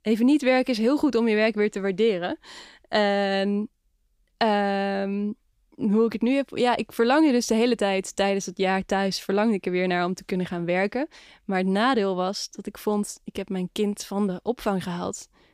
even niet werken is heel goed om je werk weer te waarderen. En um, um, hoe ik het nu heb. Ja, ik verlangde dus de hele tijd tijdens het jaar thuis. verlangde ik er weer naar om te kunnen gaan werken. Maar het nadeel was dat ik vond. ik heb mijn kind van de opvang gehaald.